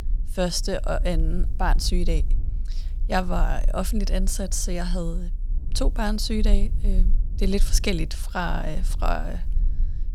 første og anden barns sygedag. Jeg var offentligt ansat, så jeg havde to barns sygedage. Det er lidt forskelligt fra, fra